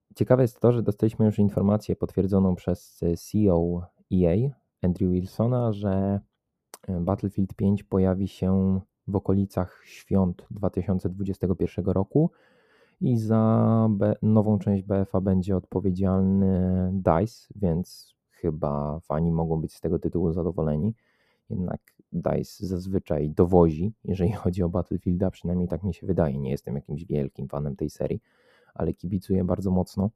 Ciekawe jest to, że dostaliśmy już informację potwierdzoną przez CEO EA, Andrew Wilsona, że Battlefield 5 pojawi się w okolicach świąt 2021 roku i za nową część BFA będzie odpowiedzialny DICE, więc chyba fani mogą być z tego tytułu zadowoleni, jednak DICE zazwyczaj dowozi, jeżeli chodzi o Battlefielda, przynajmniej tak mi się wydaje. Nie jestem jakimś wielkim fanem tej serii, ale kibicuję bardzo mocno,